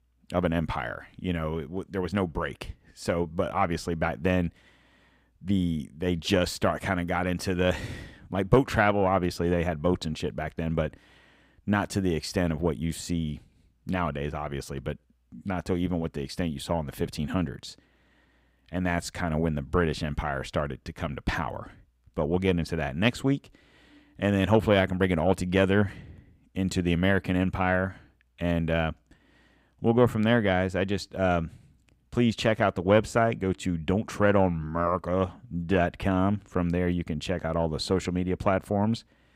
of an empire. You know, it, w- there was no break. So, but obviously, back then, the they just start kind of got into the. Like boat travel, obviously they had boats and shit back then, but not to the extent of what you see nowadays, obviously, but not to even what the extent you saw in the fifteen hundreds. And that's kinda when the British Empire started to come to power. But we'll get into that next week. And then hopefully I can bring it all together into the American Empire and uh we'll go from there, guys. I just um please check out the website go to don'ttreadonamerica.com from there you can check out all the social media platforms